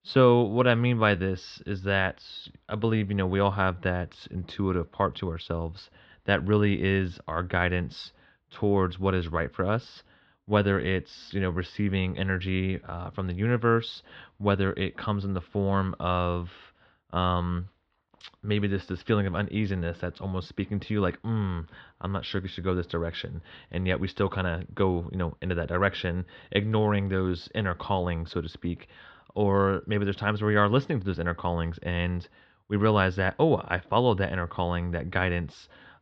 so what i mean by this is that i believe you know we all have that intuitive part to ourselves that really is our guidance towards what is right for us whether it's you know receiving energy uh, from the universe whether it comes in the form of um, maybe this this feeling of uneasiness that's almost speaking to you like mm i'm not sure if you should go this direction and yet we still kind of go you know into that direction ignoring those inner callings so to speak or maybe there's times where we are listening to those inner callings and we realize that oh i followed that inner calling that guidance